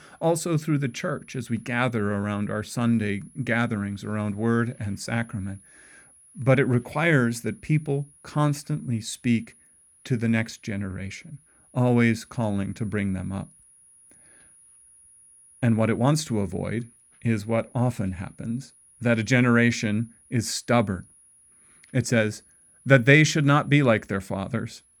also through the church as we gather around our Sunday gatherings around word and sacrament. But it requires that people constantly speak to the next generation, always calling to bring them up. And what it wants to avoid is what often happens that a generation is stubborn. It says that they should not be like their fathers.